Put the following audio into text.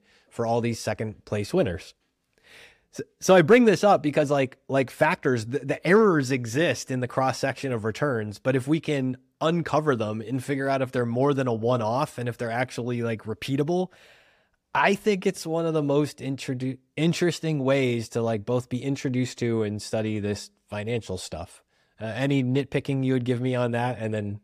for all these second place winners. So, so I bring this up because like, like factors, the, the errors exist in the cross section of returns. But if we can uncover them and figure out if they're more than a one-off and if they're actually like repeatable i think it's one of the most intre- interesting ways to like both be introduced to and study this financial stuff uh, any nitpicking you would give me on that and then